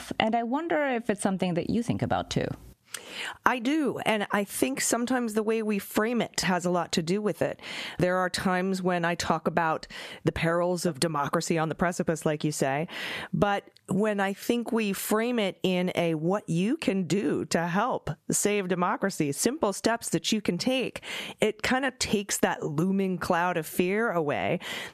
And I wonder if it's something that you think about too. I do. And I think sometimes the way we frame it has a lot to do with it. There are times when I talk about, the perils of democracy on the precipice like you say but when i think we frame it in a what you can do to help save democracy simple steps that you can take it kind of takes that looming cloud of fear away